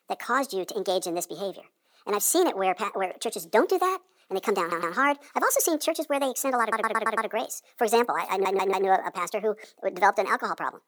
that caused you to engage in this behavior? And I've seen it where, where churches don't do that and they come down hard. I've also seen churches where they extend a lot of grace. For example, I, I knew a, a pastor who developed an alcohol problem.